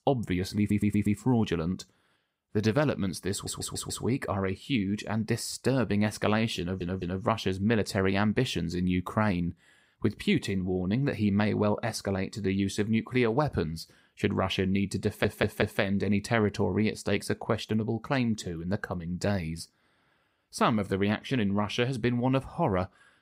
obviously fraudulent the developments this week are a huge and disturbing escalation of Russia's military ambitions in Ukraine, with Putin warning that he may well escalate to the use of nuclear weapons should Russia need to defend any territory it stakes a questionable claim to in the coming days. Some of the reaction in Russia has been one of horror,